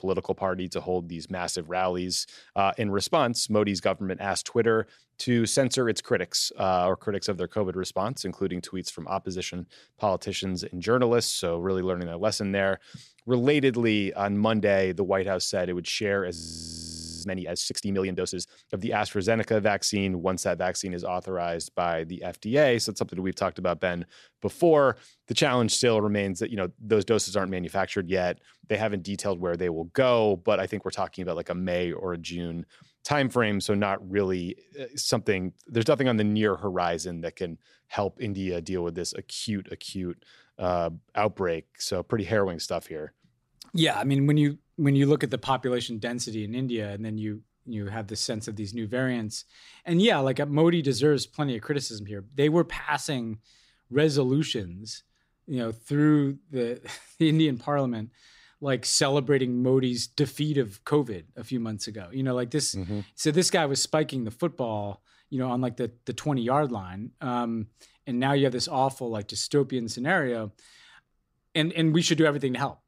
party to hold these massive rallies. Uh, in response, Modi's government asked Twitter to censor its critics uh, or critics of their covid response including tweets from opposition politicians and journalists so really learning that lesson there relatedly on monday the white house said it would share as many as 60 million doses of the astrazeneca vaccine once that vaccine is authorized by the fda so it's something that we've talked about ben before the challenge still remains that you know those doses aren't manufactured yet they haven't detailed where they will go but i think we're talking about like a may or a june Timeframe, so not really something. There's nothing on the near horizon that can help India deal with this acute, acute uh, outbreak. So pretty harrowing stuff here. Yeah, I mean, when you when you look at the population density in India, and then you you have the sense of these new variants, and yeah, like at Modi deserves plenty of criticism here. They were passing resolutions, you know, through the, the Indian Parliament like celebrating Modi's defeat of covid a few months ago you know like this mm-hmm. so this guy was spiking the football you know on like the, the 20 yard line um, and now you have this awful like dystopian scenario and and we should do everything to help